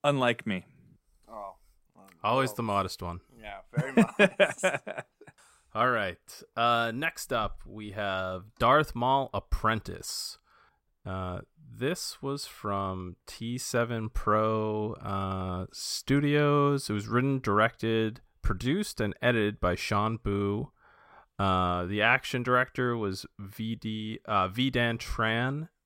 unlike me. Always oh. the modest one. Yeah, very modest. All right. Uh, next up, we have Darth Maul Apprentice. Uh, this was from T7 Pro uh, Studios. It was written, directed, produced, and edited by Sean Boo. Uh, the action director was V. VD, uh, Dan Tran.